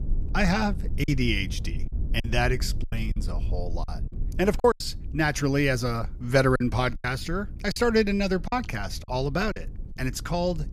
I have ADHD, and that explains a whole lot. And of course, naturally, as a veteran podcaster, I started another podcast all about it. And it's called